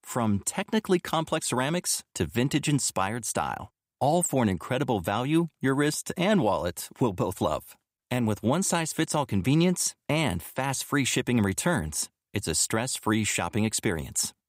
from technically complex ceramics to vintage inspired style. All for an incredible value your wrist and wallet will both love. And with one size fits all convenience and fast free shipping and returns, it's a stress free shopping experience.